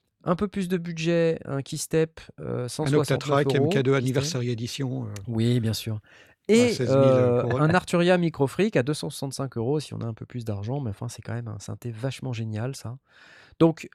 Un peu plus de budget, un Keystep euh, 160 ah, euros. 2 Oui, bien sûr. Et 000, euh, ouais. un Arturia Microfreak à 265 euros si on a un peu plus d'argent, mais enfin c'est quand même un synthé vachement génial ça. Donc